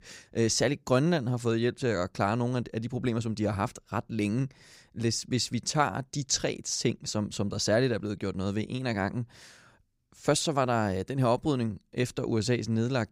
Særligt Grønland har fået hjælp til at klare nogle af de problemer, som de har haft ret længe. Hvis vi tager de tre ting, som, som der særligt er blevet gjort noget ved en af gangen. Først så var der den her oprydning efter USA's